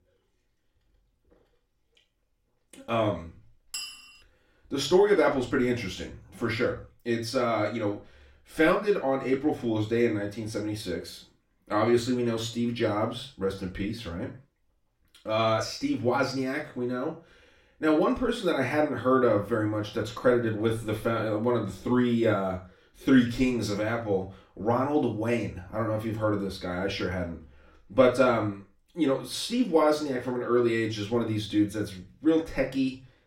um the story of Apple's pretty interesting for sure. It's uh you know founded on April Fools Day in 1976. Obviously we know Steve Jobs, rest in peace, right? Uh Steve Wozniak, we know. Now one person that I hadn't heard of very much that's credited with the one of the three uh three kings of Apple, Ronald Wayne. I don't know if you've heard of this guy. I sure hadn't. But um you know, Steve Wozniak from an early age is one of these dudes that's real techy.